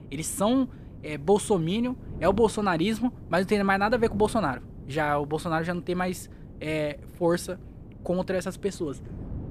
eles são é, bolsomínio. É o bolsonarismo, mas não tem mais nada a ver com o Bolsonaro. Já o Bolsonaro já não tem mais é, força contra essas pessoas.